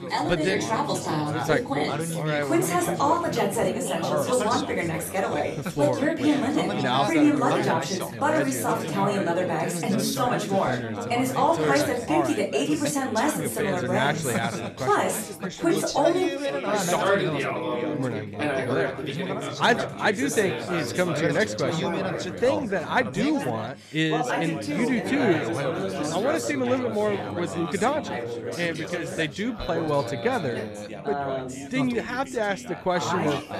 But then it's like, well. All right. Well, how many people? How many people are good defenders out on the floor with yeah. you know outside of Dorian, and, and, and Reggie? It's like, all right. Well, Denoye's not the best defender, and so so you're like, all right. So you know, fans are naturally asking the question, why isn't Christian Wood playing or starting? If we're not even gonna go, go there, I th- I do think is coming to your next question. The thing that I do want is, and you do too, is I want to see him a little bit more with Luka Doncic, and because they do play well together then you have to ask the question of